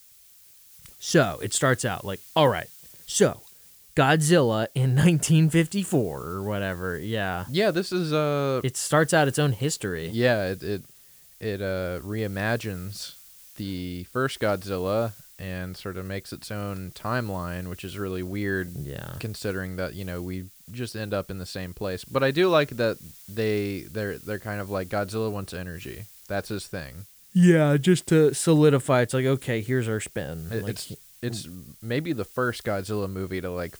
so it starts out like, all right, so. Godzilla in 1954 or whatever. Yeah. Yeah. This is, uh, it starts out its own history. Yeah. It, it, it, uh, reimagines the first Godzilla and sort of makes its own timeline, which is really weird. Yeah. Considering that, you know, we just end up in the same place. But I do like that they, they're, they're kind of like, Godzilla wants energy. That's his thing. Yeah. Just to solidify, it's like, okay, here's our spin. Like, it's, it's maybe the first godzilla movie to like